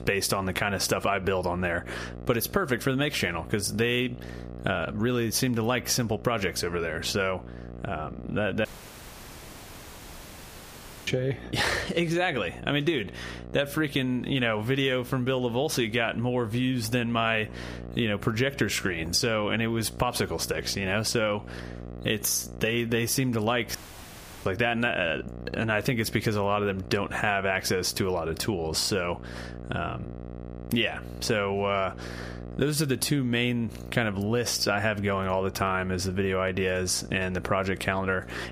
based on the kind of stuff i build on there but it's perfect for the make channel because they uh, really seem to like simple projects over there so um, that that thing. exactly i mean dude that freaking you know video from bill lavolce got more views than my you know, projector screen. So, and it was popsicle sticks, you know, so it's, they, they seem to like like that. And, that, and I think it's because a lot of them don't have access to a lot of tools. So, um, yeah. So, uh, those are the two main kind of lists I have going all the time is the video ideas and the project calendar.